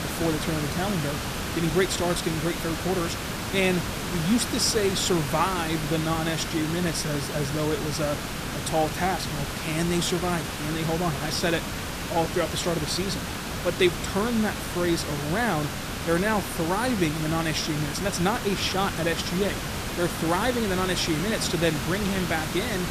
Before the turn of the calendar, getting great starts, getting great third quarters. And we used to say survive the non-SGA minutes as, as though it was a, a tall task. You know, can they survive? Can they hold on? I said it all throughout the start of the season, but they've turned that phrase around. They're now thriving in the non-SGA minutes. And that's not a shot at SGA. They're thriving in the non-SGA minutes to then bring him back in